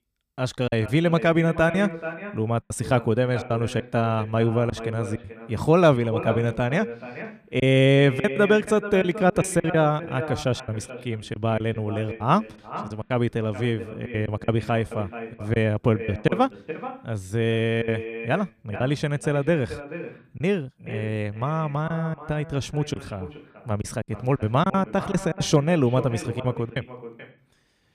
אשכרה הביא למכבי נתניה, לעומת השיחה הקודמת שלנו שהייתה מה יובל אשכנזי יכול להביא למכבי נתניה, uh, ונדבר קצת uh, לקראת הסריה הקשה של המשחקים שבאה אלינו לרעה, שזה מכבי תל אביב, uh, מכבי חיפה והפועל באר שבע, אז uh, יאללה, נראה לי שנצא לדרך. ניר, מה, מה הייתה ההתרשמות שלך מהמשחק אתמול, ומה תכלס היה שונה לעומת המשחקים הקודמים? אוקיי,